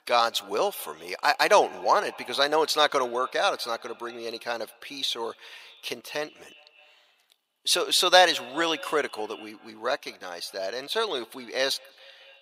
God's will for me, I, I don't want it because I know it's not going to work out. It's not going to bring me any kind of peace or contentment. So, so that is really critical that we, we recognize that. And certainly, if we ask